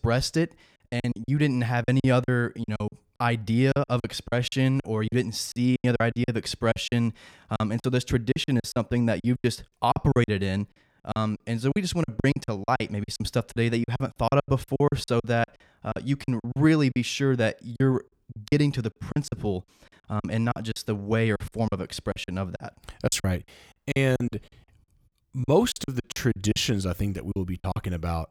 it, and you didn't have any other, you know. Idea of expression, or you didn't see any other idea of expression. Um, and so, this tradition is something that you've just operated in. Um, and so, we just want to bring to light maybe some stuff today that you haven't thought of before so that uh, you can really be sure that you're getting to the principle um, and not just the way or form of expression of that. That's right. And most of the traditions I think that we will be talking about